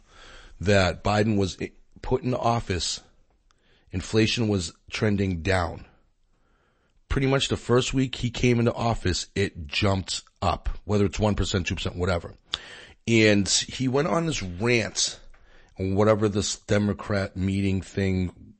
that Biden was put into office, inflation was trending down. Pretty much the first week he came into office, it jumped up, whether it's 1%, 2%, whatever. And he went on this rant, and whatever this Democrat meeting thing was.